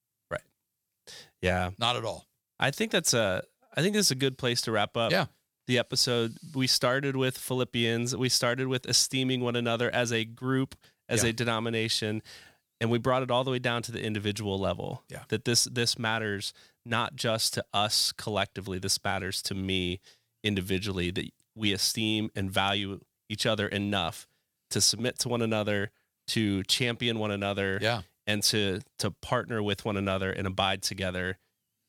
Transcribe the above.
right? Yeah, not at all. I think that's a I think this is a good place to wrap up. Yeah the episode we started with philippians we started with esteeming one another as a group as yeah. a denomination and we brought it all the way down to the individual level yeah. that this this matters not just to us collectively this matters to me individually that we esteem and value each other enough to submit to one another to champion one another yeah. and to to partner with one another and abide together